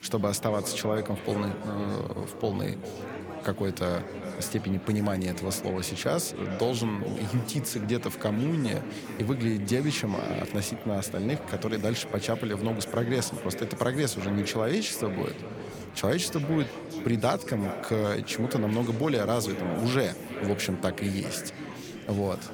чтобы оставаться человеком в полной, э, в полной какой-то степени понимания этого слова сейчас, должен ютиться где-то в коммуне и выглядеть дебичем относительно остальных, которые дальше почапали в ногу с прогрессом. Просто это прогресс уже не человечество будет. Человечество будет придатком к чему-то намного более развитому. Уже, в общем, так и есть. Вот.